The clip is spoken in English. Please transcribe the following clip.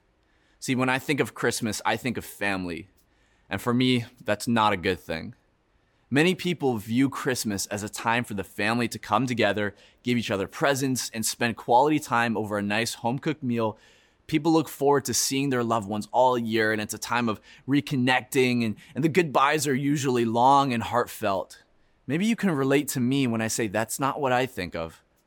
See, when I think of Christmas, I think of family. And for me, that's not a good thing. Many people view Christmas as a time for the family to come together, give each other presents, and spend quality time over a nice home cooked meal. People look forward to seeing their loved ones all year, and it's a time of reconnecting, and, and the goodbyes are usually long and heartfelt. Maybe you can relate to me when I say that's not what I think of